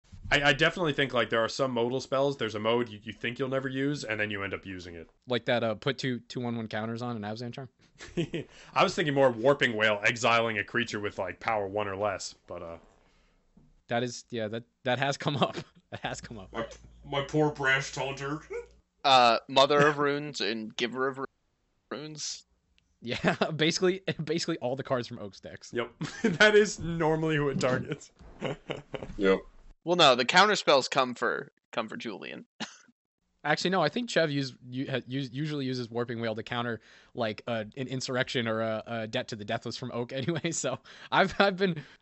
I, I definitely think like there are some modal spells. There's a mode you, you think you'll never use, and then you end up using it. Like that, uh, put two two one one counters on and I was in Charm. I was thinking more Warping Whale, exiling a creature with like power one or less. But uh, that is yeah that that has come up. that has come up. My, my poor brash taunter. uh, mother of runes and giver of runes yeah basically basically all the cards from oak's decks yep that is normally who it targets yep well no the counter spells come for come for julian actually no i think chev you use, usually uses warping whale to counter like uh, an insurrection or a, a debt to the deathless from oak anyway so i've i've been